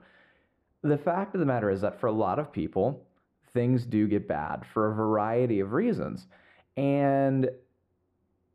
The fact of the matter is that for a lot of people, things do get bad for a variety of reasons. And